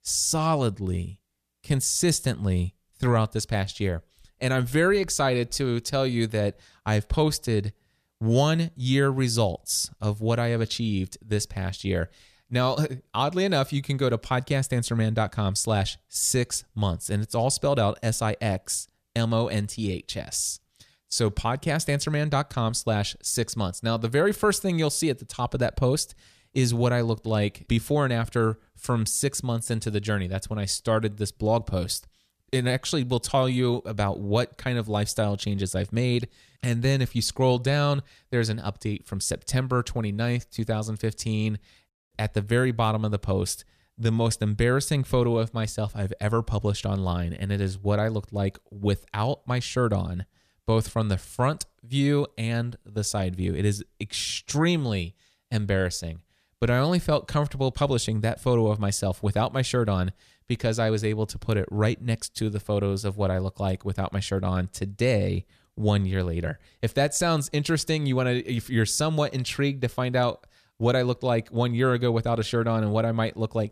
solidly, consistently throughout this past year. And I'm very excited to tell you that I've posted one year results of what i have achieved this past year now oddly enough you can go to podcastdancerman.com slash six months and it's all spelled out s-i-x-m-o-n-t-h-s so podcastdancerman.com slash six months now the very first thing you'll see at the top of that post is what i looked like before and after from six months into the journey that's when i started this blog post and actually will tell you about what kind of lifestyle changes i've made and then if you scroll down there's an update from september 29th 2015 at the very bottom of the post the most embarrassing photo of myself i've ever published online and it is what i looked like without my shirt on both from the front view and the side view it is extremely embarrassing but i only felt comfortable publishing that photo of myself without my shirt on because I was able to put it right next to the photos of what I look like without my shirt on today, one year later. If that sounds interesting, you wanna if you're somewhat intrigued to find out what I looked like one year ago without a shirt on and what I might look